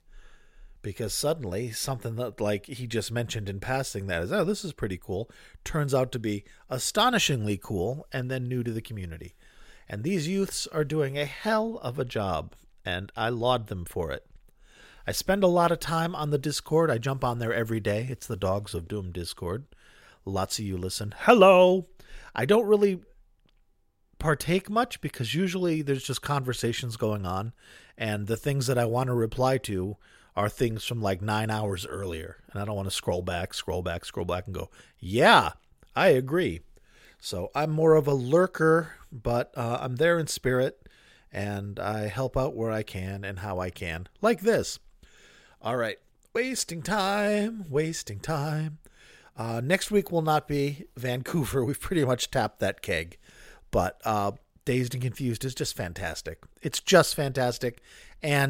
because suddenly something that like he just mentioned in passing that is oh this is pretty cool turns out to be astonishingly cool and then new to the community and these youths are doing a hell of a job and i laud them for it. i spend a lot of time on the discord i jump on there every day it's the dogs of doom discord lots of you listen hello i don't really partake much because usually there's just conversations going on and the things that i want to reply to. Are things from like nine hours earlier. And I don't want to scroll back, scroll back, scroll back and go, yeah, I agree. So I'm more of a lurker, but uh, I'm there in spirit and I help out where I can and how I can, like this. All right. Wasting time. Wasting time. Uh, next week will not be Vancouver. We've pretty much tapped that keg. But uh, Dazed and Confused is just fantastic. It's just fantastic.